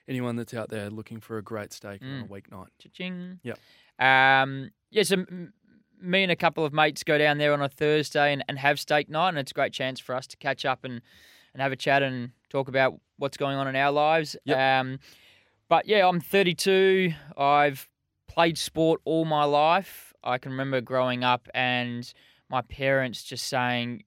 anyone that's out there looking for a great steak mm. on a weeknight. Cha-ching. Yep. Um. Yeah, so m- m- me and a couple of mates go down there on a Thursday and, and have steak night, and it's a great chance for us to catch up and and have a chat and talk about what's going on in our lives yep. um, but yeah i'm 32 i've played sport all my life i can remember growing up and my parents just saying